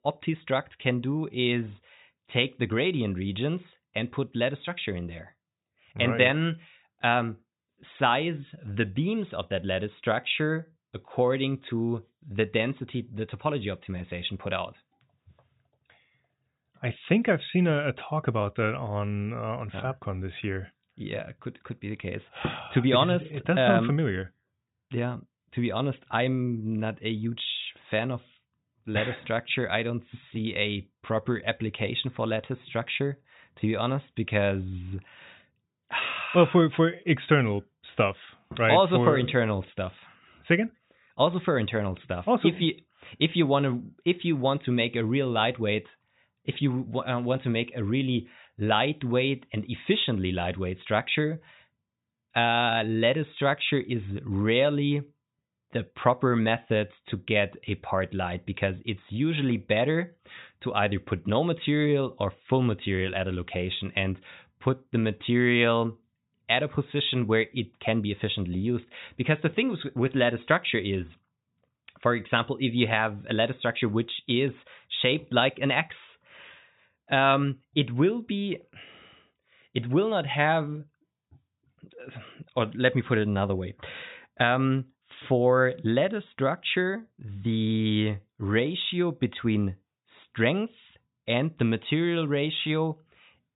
OptiStruct can do is take the gradient regions and put lattice structure in there, right. and then um, size the beams of that lattice structure according to the density the topology optimization put out. I think I've seen a, a talk about that on uh, on yeah. FabCon this year. Yeah, could could be the case. To be it's, honest, it does um, sound familiar. Yeah, to be honest, I'm not a huge fan of lattice structure. I don't see a proper application for lattice structure. To be honest, because well, for for external stuff, right? Also for, for internal stuff. Say again? also for internal stuff. Also, if you if you want to if you want to make a real lightweight. If you w- want to make a really lightweight and efficiently lightweight structure, uh, lattice structure is rarely the proper method to get a part light because it's usually better to either put no material or full material at a location and put the material at a position where it can be efficiently used. Because the thing with, with lattice structure is for example, if you have a letter structure which is shaped like an x, um, it, will be, it will not have, or let me put it another way, um, for letter structure, the ratio between strength and the material ratio